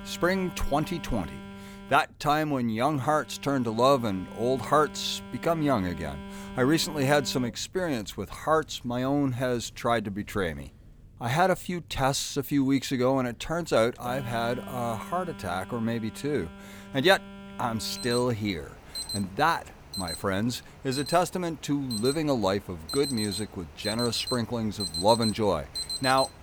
spring 2020, that time when young hearts turn to love and old hearts become young again. I recently had some experience with hearts my own has tried to betray me. I had a few tests a few weeks ago, and it turns out I've had a heart attack, or maybe two. And yet, I'm still here. And that, my friends, is a testament to living a life of good music with generous sprinklings of love and joy. Now,